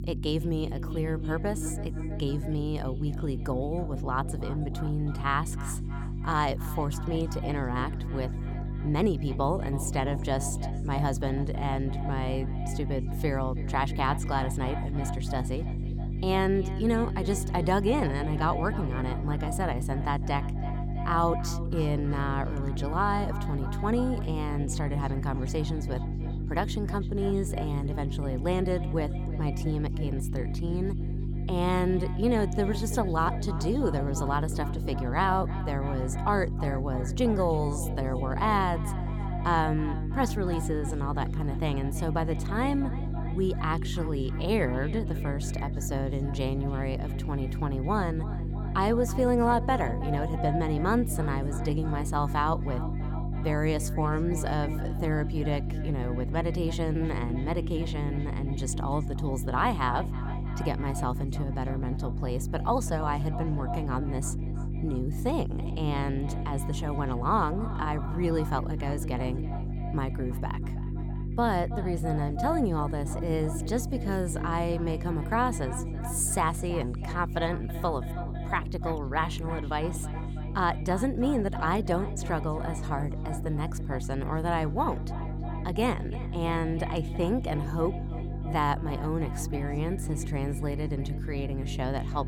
It gave me a clear purpose. It gave me a weekly goal with lots of in-between tasks. Uh, it forced me to interact with many people instead of just my husband and my stupid feral trash cats, Gladys Knight and Mister Stussy. And you know, I just I dug in and I got working on it. And like I said, I sent that deck out in uh, early july of 2020 and started having conversations with production companies and eventually landed with my team at cadence 13 and you know there was just a lot to do there was a lot of stuff to figure out there was art there was jingles there were ads um, press releases and all that kind of thing and so by the time we actually aired the first episode in january of 2021 I was feeling a lot better. You know, it had been many months and I was digging myself out with various forms of therapeutic, you know, with meditation and medication and just all of the tools that I have to get myself into a better mental place. But also, I had been working on this new thing. And as the show went along, I really felt like I was getting my groove back. But the reason I'm telling you all this is just because I may come across as sassy and confident and full of. Practical, rational advice uh, doesn't mean that I don't struggle as hard as the next person or that I won't again. And I think and hope that my own experience has translated into creating a show that